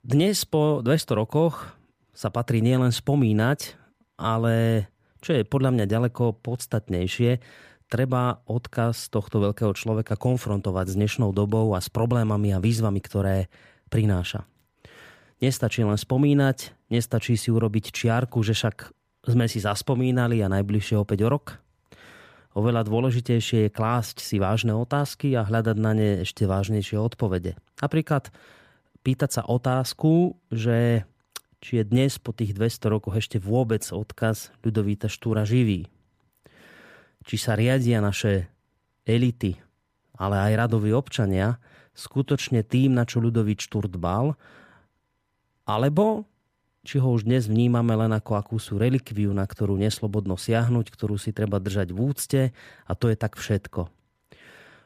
Dnes po 200 rokoch sa patrí nielen spomínať, ale čo je podľa mňa ďaleko podstatnejšie, treba odkaz tohto veľkého človeka konfrontovať s dnešnou dobou a s problémami a výzvami, ktoré prináša. Nestačí len spomínať, nestačí si urobiť čiarku, že však sme si zaspomínali a najbližšie opäť o rok. Oveľa dôležitejšie je klásť si vážne otázky a hľadať na ne ešte vážnejšie odpovede. Napríklad pýtať sa otázku, že či je dnes po tých 200 rokoch ešte vôbec odkaz ľudovíta Štúra živý. Či sa riadia naše elity, ale aj radoví občania skutočne tým, na čo ľudový Štúr dbal, alebo či ho už dnes vnímame len ako akúsi relikviu, na ktorú neslobodno siahnuť, ktorú si treba držať v úcte a to je tak všetko.